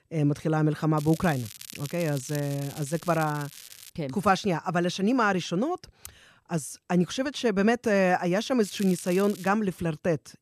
מתחילה המלחמה באוקראינה, אוקיי? אז, אז זה כבר כן. התקופה השנייה. אבל השנים הראשונות... אז אני חושבת שבאמת היה שם איזשהו ניסיון גם לפלרטט